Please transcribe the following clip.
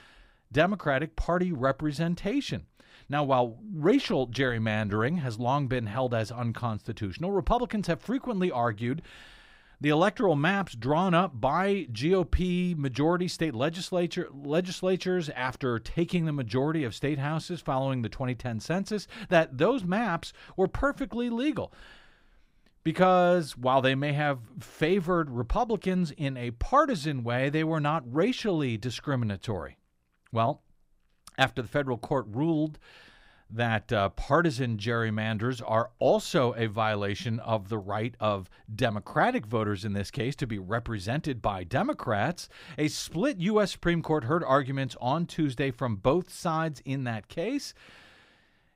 democratic party representation. now, while racial gerrymandering has long been held as unconstitutional, republicans have frequently argued the electoral maps drawn up by gop majority state legislature, legislatures after taking the majority of state houses following the 2010 census that those maps were perfectly legal. Because while they may have favored Republicans in a partisan way, they were not racially discriminatory. Well, after the federal court ruled that uh, partisan gerrymanders are also a violation of the right of Democratic voters in this case to be represented by Democrats, a split U.S. Supreme Court heard arguments on Tuesday from both sides in that case